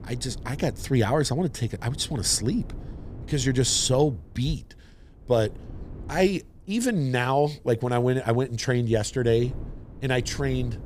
i just i got three hours i want to take it i just want to sleep because you're just so beat but i even now like when i went i went and trained yesterday and i trained